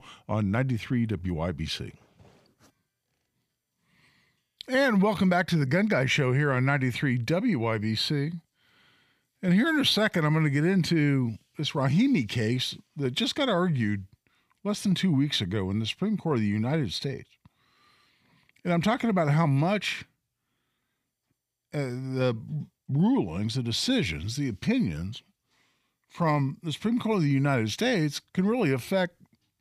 on 93 WYBC. And welcome back to The Gun Guy Show here on 93 WYBC. And here in a second, I'm going to get into. This Rahimi case that just got argued less than two weeks ago in the Supreme Court of the United States. And I'm talking about how much uh, the rulings, the decisions, the opinions from the Supreme Court of the United States can really affect